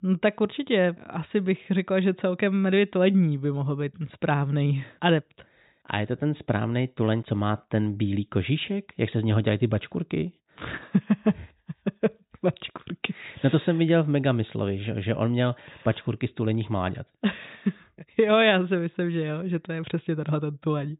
No tak určitě. Asi bych řekla, že celkem medvěd lední by mohl být ten správný adept. A je to ten správný tuleň, co má ten bílý kožíšek? Jak se z něho dělají ty bačkurky? bačkurky. Na no to jsem viděl v Megamyslovi, že, on měl bačkurky z tuleních mláďat. jo, já si myslím, že jo, že to je přesně tenhle ten tuleň